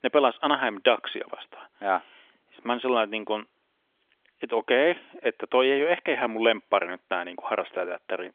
ne pelas Anaheim Ducksia vastaan. Ja. Sitten mä olin sellainen, että, niin että okei, okay, että toi ei ole ehkä ihan mun lemppari nyt tämä niin